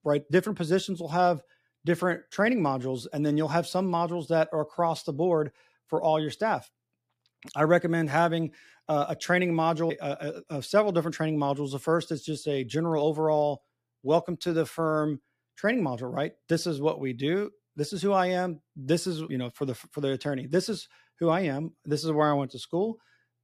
Right? Different positions will have different training modules and then you'll have some modules that are across the board for all your staff. I recommend having a, a training module of several different training modules. The first is just a general overall welcome to the firm training module, right? This is what we do this is who i am this is you know for the for the attorney this is who i am this is where i went to school